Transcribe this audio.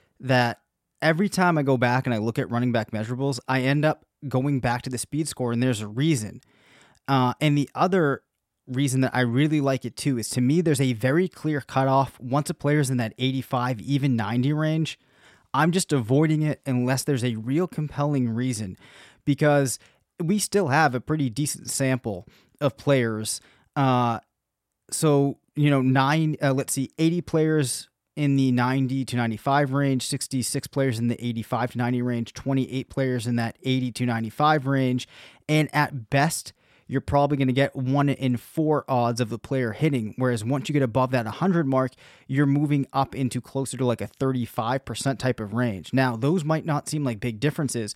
that Every time I go back and I look at running back measurables, I end up going back to the speed score, and there's a reason. Uh, and the other reason that I really like it too is to me, there's a very clear cutoff once a player's in that 85, even 90 range. I'm just avoiding it unless there's a real compelling reason because we still have a pretty decent sample of players. Uh, so, you know, nine, uh, let's see, 80 players. In the 90 to 95 range, 66 players in the 85 to 90 range, 28 players in that 80 to 95 range. And at best, you're probably going to get one in four odds of the player hitting. Whereas once you get above that 100 mark, you're moving up into closer to like a 35% type of range. Now, those might not seem like big differences,